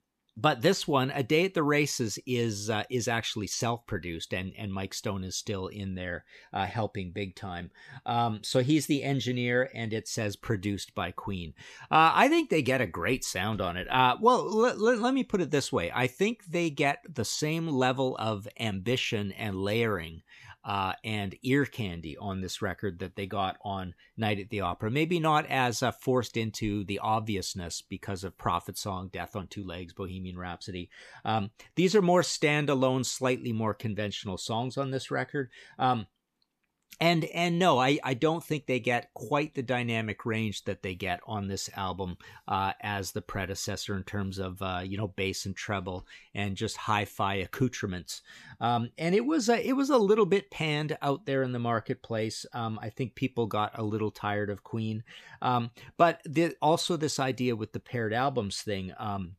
but this one, A Day at the Races, is uh, is actually self produced, and, and Mike Stone is still in there uh, helping big time. Um, so he's the engineer, and it says produced by Queen. Uh, I think they get a great sound on it. Uh, well, l- l- let me put it this way I think they get the same level of ambition and layering. Uh, and ear candy on this record that they got on Night at the Opera. Maybe not as uh, forced into the obviousness because of Prophet Song, Death on Two Legs, Bohemian Rhapsody. Um, these are more standalone, slightly more conventional songs on this record. Um, and and no, I, I don't think they get quite the dynamic range that they get on this album uh, as the predecessor in terms of uh, you know bass and treble and just hi fi accoutrements, um, and it was a, it was a little bit panned out there in the marketplace. Um, I think people got a little tired of Queen, um, but the, also this idea with the paired albums thing. Um,